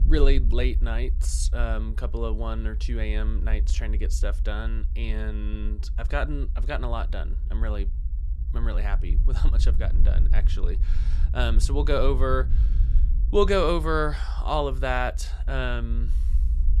really late nights, a um, couple of one or two a.m. nights, trying to get stuff done, and I've gotten I've gotten a lot done. I'm really I'm really happy with how much I've gotten done, actually. Um, so we'll go over we'll go over all of that. Um,